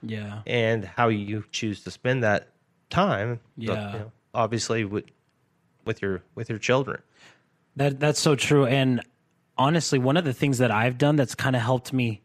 yeah, and how you choose to spend that time, yeah, you know, obviously with with your with your children. That that's so true. And honestly, one of the things that I've done that's kind of helped me,